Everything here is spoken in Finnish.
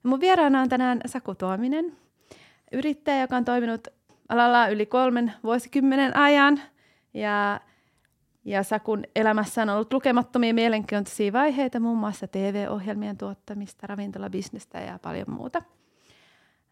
Mun vieraana on tänään Saku Tuominen, yrittäjä, joka on toiminut alalla yli kolmen vuosikymmenen ajan. Ja, ja Sakun elämässä on ollut lukemattomia mielenkiintoisia vaiheita, muun muassa TV-ohjelmien tuottamista, ravintolabisnestä ja paljon muuta.